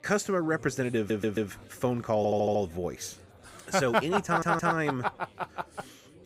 customer representative phone call voice. so anytime,